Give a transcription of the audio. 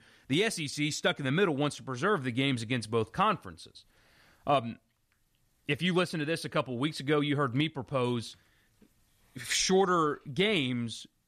the SEC, stuck in the middle, wants to preserve the games against both conferences. Um, if you listened to this a couple of weeks ago, you heard me propose shorter games,